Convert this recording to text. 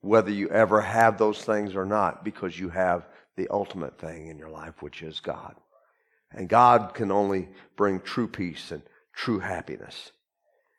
Whether you ever have those things or not, because you have the ultimate thing in your life, which is God. And God can only bring true peace and true happiness.